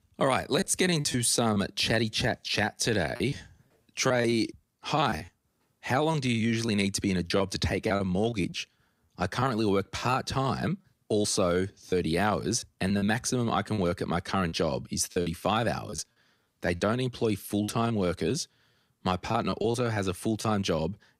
All right, let's get into some chatty chat chat today. Trey, hi. How long do you usually need to be in a job to take out a mortgage? I currently work part time, also 30 hours, and the maximum I can work at my current job is 35 hours. They don't employ full time workers. My partner also has a full time job